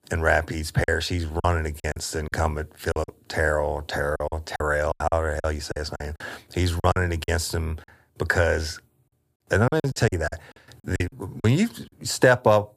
In Rapids Parish, he's running against incumbent Philip Terrell. Terrell. Terrell. however the hell you say his name? He's running against him because, and I'm going to tell you that the when you step up,